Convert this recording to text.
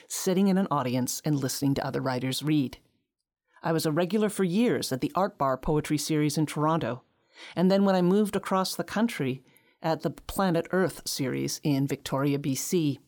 sitting in an audience and listening to other writers read. I was a regular for years at the Art Bar poetry series in Toronto, and then when I moved across the country, at the Planet Earth series in Victoria, BC.